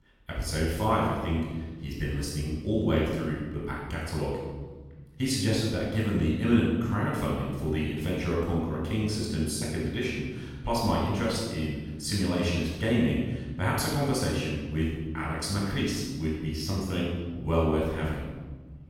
episode 5 i think he's been listening all the way through the back catalogue he suggested that given the imminent crowdfunding for the adventurer conqueror king system's second edition plus my interest in simulationist gaming perhaps a conversation with alex macris would be something well worth having